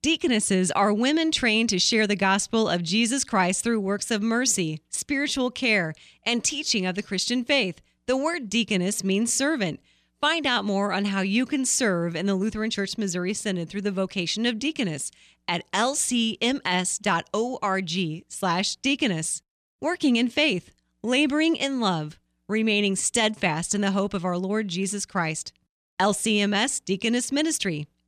Deaconesses are women trained to share the gospel of Jesus Christ through works of mercy, spiritual care, and teaching of the Christian faith. The word deaconess means servant. Find out more on how you can serve in the Lutheran Church Missouri Synod through the vocation of deaconess at lcms.org/slash deaconess. Working in faith, laboring in love. Remaining steadfast in the hope of our Lord Jesus Christ. LCMS Deaconess Ministry,